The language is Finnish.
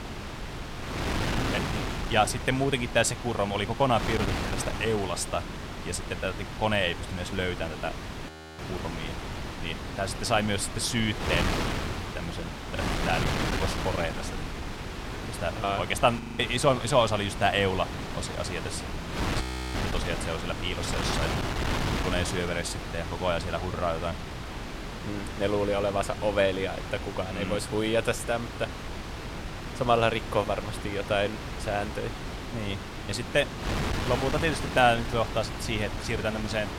Mm-hmm. Et, ja, sitten muutenkin tämä Securum oli kokonaan piirrytetty tästä Eulasta, ja sitten tämä niin kuin kone ei pystynyt edes löytämään tätä koko Securumia. Niin tämä sitten sai myös sitten syytteen tämmöisen, t- tämä niin kosporee tästä sitten. Tästä ah. oikeastaan iso, iso, osa oli just tämä Eula-asia tässä, ja sitten, että tosiaan että se on siellä piilossa jossain. Sun kone syö sitten ja koko ajan siellä hurraa jotain. Mm, ne luuli olevansa ovelia, että kukaan mm. ei voisi huijata sitä, mutta samalla rikkoo varmasti jotain sääntöjä. Niin. Ja sitten lopulta tietysti tämä nyt johtaa siihen, että siirrytään tämmöiseen